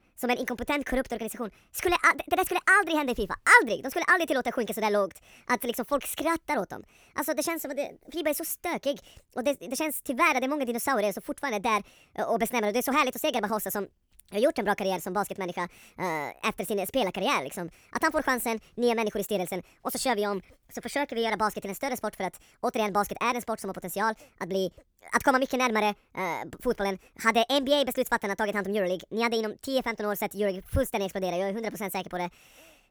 som en inkompetent, korrupt organisation a- det, det där skulle aldrig hända i Fifa, ALDRIG! De skulle aldrig tillåta så sådär lågt, att liksom folk skrattar åt dem. Alltså det känns som att Fifa är så stökig och det, det känns tyvärr att det är många dinosaurier som fortfarande är där och bestämmer, och det är så härligt att se Garba som har gjort en bra karriär som basketmänniska uh, efter sin spelarkarriär liksom. Att han får chansen, nya människor i styrelsen och så kör vi om, så försöker vi göra basket till en större sport för att, återigen, basket är en sport som har potential att bli, att komma mycket närmare uh, fotbollen. Hade NBA beslutsfattarna tagit hand om Euroleague, ni hade inom 10-15 år sett Euroleague fullständigt explodera, jag är 100% säker på det.